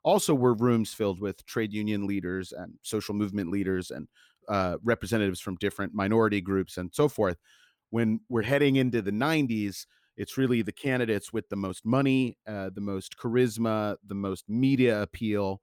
also, were rooms filled with trade union leaders and social movement leaders and uh, representatives from different minority groups and so forth. When we're heading into the 90s, it's really the candidates with the most money, uh, the most charisma, the most media appeal